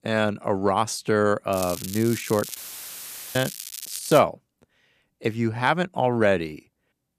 and a roster of new short content. So, if you haven't already,